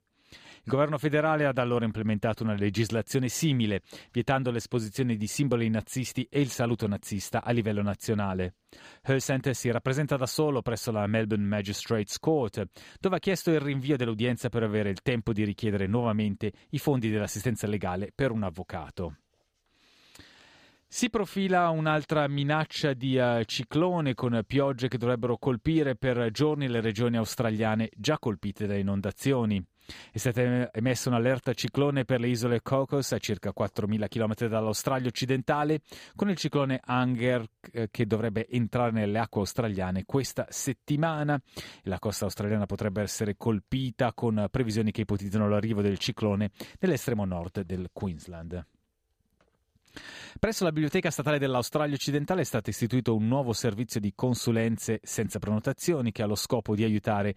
Il governo federale ha da allora implementato una legislazione simile, vietando l'esposizione di simboli nazisti e il saluto nazista a livello nazionale. Hull Center si rappresenta da solo presso la Melbourne Magistrates Court, dove ha chiesto il rinvio dell'udienza per avere il tempo di richiedere nuovamente i fondi dell'assistenza legale per un avvocato. Si profila un'altra minaccia di ciclone con piogge che dovrebbero colpire per giorni le regioni australiane già colpite da inondazioni. È stata emessa un'allerta ciclone per le isole Cocos, a circa 4.000 km dall'Australia occidentale, con il ciclone Anger che dovrebbe entrare nelle acque australiane questa settimana. La costa australiana potrebbe essere colpita con previsioni che ipotizzano l'arrivo del ciclone nell'estremo nord del Queensland. Presso la Biblioteca Statale dell'Australia Occidentale è stato istituito un nuovo servizio di consulenze senza prenotazioni, che ha lo scopo di aiutare